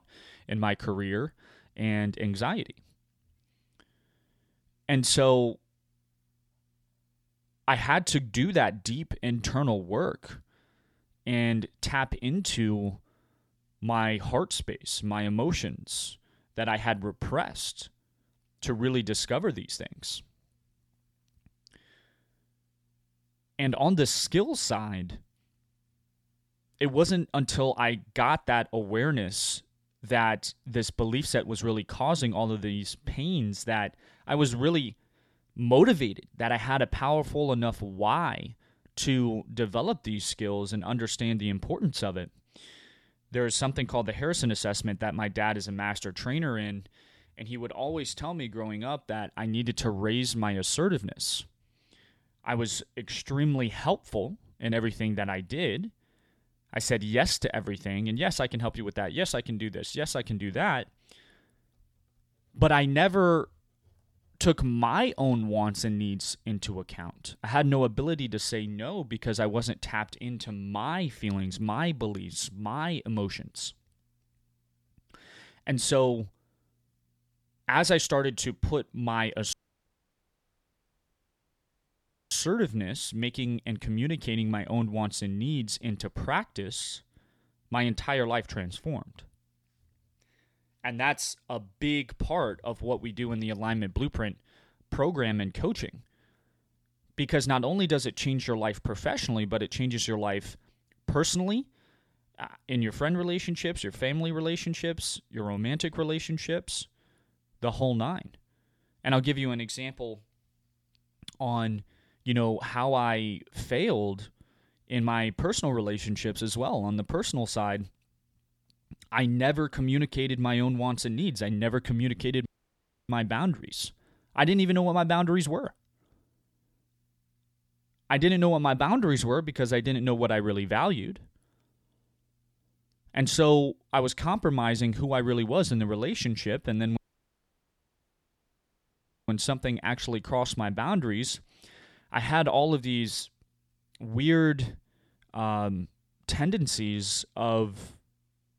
in my career and anxiety. And so I had to do that deep internal work and tap into my heart space, my emotions that I had repressed to really discover these things. And on the skill side, it wasn't until I got that awareness. That this belief set was really causing all of these pains, that I was really motivated, that I had a powerful enough why to develop these skills and understand the importance of it. There is something called the Harrison assessment that my dad is a master trainer in, and he would always tell me growing up that I needed to raise my assertiveness. I was extremely helpful in everything that I did. I said yes to everything, and yes, I can help you with that. Yes, I can do this. Yes, I can do that. But I never took my own wants and needs into account. I had no ability to say no because I wasn't tapped into my feelings, my beliefs, my emotions. And so, as I started to put my assertiveness, making and communicating my own wants and needs into practice, my entire life transformed and that's a big part of what we do in the alignment blueprint program and coaching because not only does it change your life professionally but it changes your life personally in your friend relationships, your family relationships, your romantic relationships, the whole nine. And I'll give you an example on you know how I failed in my personal relationships as well on the personal side. I never communicated my own wants and needs. I never communicated my boundaries. I didn't even know what my boundaries were. I didn't know what my boundaries were because I didn't know what I really valued. And so I was compromising who I really was in the relationship. And then when something actually crossed my boundaries, I had all of these weird um, tendencies of.